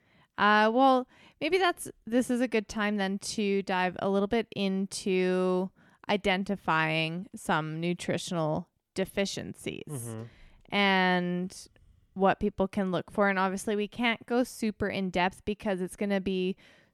Uh well, maybe that's this is a good time then to dive a little bit into identifying some nutritional deficiencies. Mm-hmm. And what people can look for and obviously we can't go super in depth because it's going to be